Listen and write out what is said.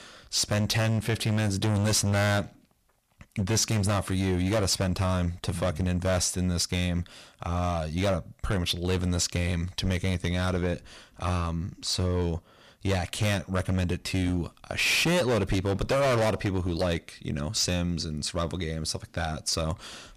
Spend 10 15 minutes doing this and that. This game's not for you. You gotta spend time to fucking invest in this game. Uh you gotta pretty much live in this game to make anything out of it. Um, so yeah, I can't recommend it to a shitload of people, but there are a lot of people who like you know Sims and survival games, stuff like that. So uh